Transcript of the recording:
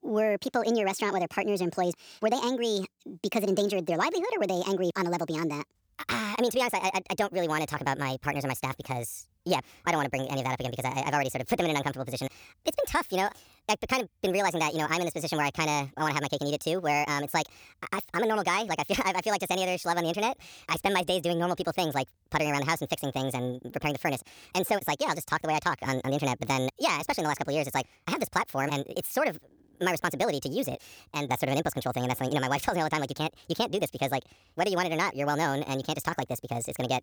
Were people in your restaurant, whether partners or employees, were they angry because it endangered their livelihood, or were they angry on a level beyond that? Uh, I mean, to be honest, I, I I don't really want to talk about my partners or my staff because yeah, I don't want to bring any of that up again because I, I've already sort of put them in an uncomfortable position. It's been tough, you know, I, but kind of. Been realizing that you know I'm in this position where I kind of I want to have my cake and eat it too. Where um, it's like I, I f- I'm a normal guy, like I feel I, I feel like just any other schlub on the internet. I spend my days doing normal people things like puttering around the house and fixing things and repairing the furnace. And so it's like, yeah, I'll just talk the way I talk on on the internet. But then, yeah, especially in the last couple of years, it's like I have this platform, and it's sort of my responsibility to use it. And that's sort of an impulse control thing, and that's something you know. My wife tells me all the time, like you can't, you can't do this because, like, whether you want it or not, you're well known, and you can't just talk like this because it's going to get